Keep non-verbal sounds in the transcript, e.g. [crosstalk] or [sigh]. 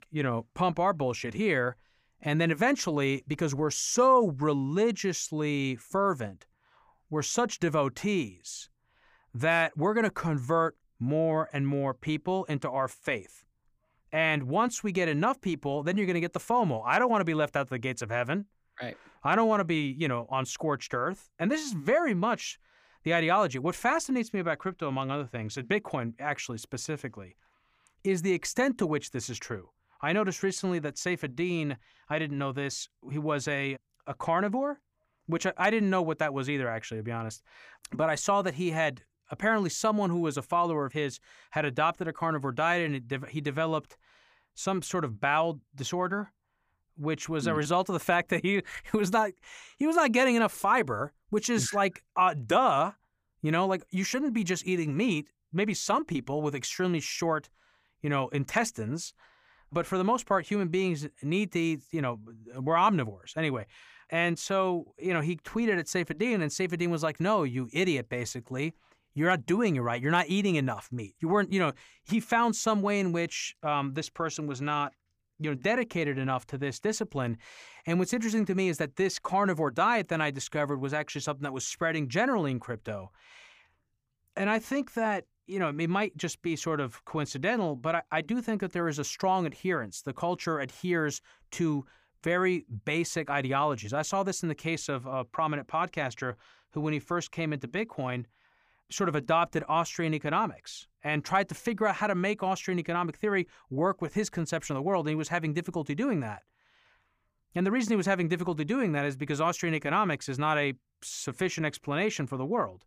you know, pump our bullshit here. And then eventually, because we're so religiously fervent, we're such devotees that we're going to convert. More and more people into our faith, and once we get enough people, then you're going to get the FOMO. I don't want to be left out of the gates of heaven. Right. I don't want to be, you know, on scorched earth. And this is very much the ideology. What fascinates me about crypto, among other things, and Bitcoin actually specifically, is the extent to which this is true. I noticed recently that Dean, I didn't know this. He was a a carnivore, which I, I didn't know what that was either. Actually, to be honest, but I saw that he had. Apparently someone who was a follower of his had adopted a carnivore diet and it de- he developed some sort of bowel disorder which was a mm. result of the fact that he, he was not he was not getting enough fiber which is [laughs] like uh duh you know like you shouldn't be just eating meat maybe some people with extremely short you know intestines but for the most part human beings need to eat you know we're omnivores anyway and so you know he tweeted at Saif and Saif was like no you idiot basically you're not doing it right you're not eating enough meat you weren't you know he found some way in which um, this person was not you know dedicated enough to this discipline and what's interesting to me is that this carnivore diet that i discovered was actually something that was spreading generally in crypto and i think that you know it might just be sort of coincidental but i, I do think that there is a strong adherence the culture adheres to very basic ideologies i saw this in the case of a prominent podcaster who when he first came into bitcoin sort of adopted Austrian economics and tried to figure out how to make Austrian economic theory work with his conception of the world. and he was having difficulty doing that. And the reason he was having difficulty doing that is because Austrian economics is not a sufficient explanation for the world